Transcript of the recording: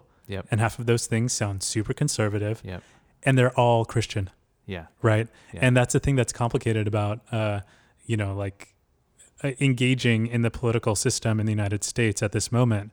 and half of those things sound super conservative, yep. and they're all Christian. Yeah. Right. And that's the thing that's complicated about, uh, you know, like engaging in the political system in the United States at this moment